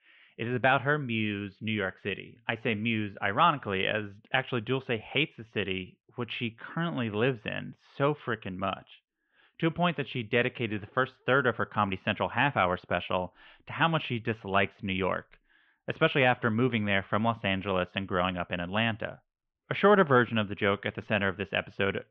It is about her muse, New York City. I say muse ironically, as actually Dulce hates the city which she currently lives in so freaking much. To a point that she dedicated the first third of her Comedy Central half hour special to how much she dislikes New York, especially after moving there from Los Angeles and growing up in Atlanta. A shorter version of the joke at the center of this episode